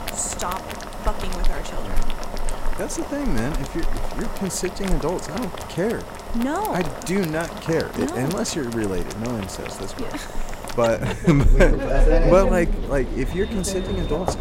Stop. Fucking with our children—that's right. the thing, man. If you're if you're consenting adults, I don't care. No, I do not care no. it, unless you're related. No incest. That's gross. Yeah. but, but but like like if you're consenting adults,